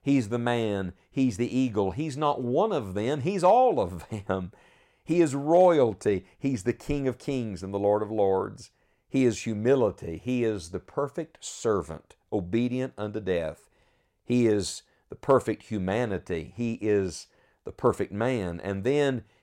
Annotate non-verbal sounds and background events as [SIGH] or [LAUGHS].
He's the man. He's the eagle. He's not one of them. He's all of them. [LAUGHS] he is royalty. He's the King of kings and the Lord of lords. He is humility. He is the perfect servant, obedient unto death. He is the perfect humanity. He is the perfect man. And then